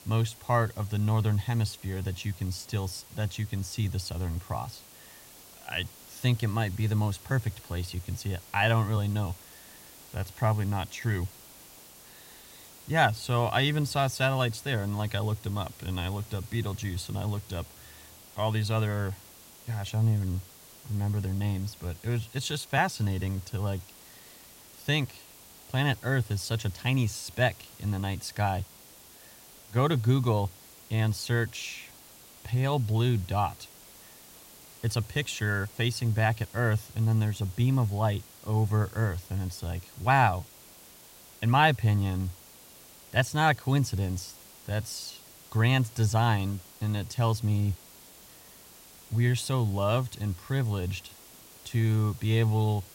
part of the northern hemisphere that you can still that you can see the southern cross i think it might be the most perfect place you can see it i don't really know that's probably not true yeah so i even saw satellites there and like i looked them up and i looked up beetlejuice and i looked up all these other gosh i don't even remember their names but it was it's just fascinating to like think planet earth is such a tiny speck in the night sky go to google and search pale blue dot It's a picture facing back at Earth, and then there's a beam of light over Earth. And it's like, wow, in my opinion, that's not a coincidence. That's grand design. And it tells me we are so loved and privileged to be able